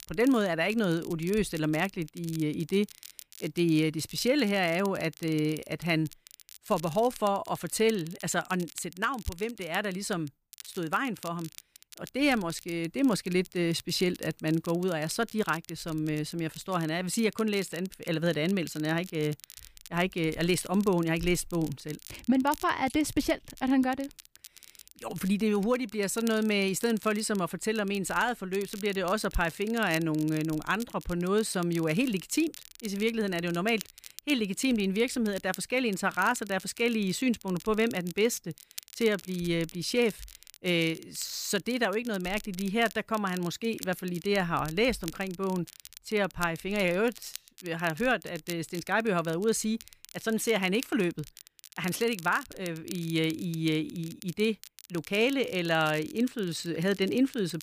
på den måde er der ikke noget odiøst eller mærkeligt i, i det. det. Det specielle her er jo, at, øh, at han får behov for at fortælle, altså at sætte navn på, hvem det er, der ligesom stod i vejen for ham. Og det er måske det er måske lidt øh, specielt, at man går ud og er så direkte, som, øh, som jeg forstår, han er. Jeg vil sige, at jeg kun læste an, eller hvad det, anmeldelserne, jeg har ikke øh, jeg har ikke jeg har læst om bogen. Jeg har ikke læst bogen selv. Men hvorfor er det specielt, at han gør det? Jo, fordi det jo hurtigt bliver sådan noget med, i stedet for ligesom at fortælle om ens eget forløb, så bliver det også at pege fingre af nogle, nogle andre på noget, som jo er helt legitimt. Hvis I virkeligheden er det jo normalt helt legitimt i en virksomhed, at der er forskellige interesser, der er forskellige synspunkter på, hvem er den bedste til at blive, øh, blive chef. Øh, så det der er der jo ikke noget mærkeligt. De her, der kommer han måske i hvert fald i det jeg har læst omkring bogen, til at pege fingre i øvrigt har hørt, at Sten Skyby har været ude at sige, at sådan ser han ikke forløbet. At han slet ikke var øh, i, øh, i, øh, i, det lokale, eller indflydelse, havde den indflydelse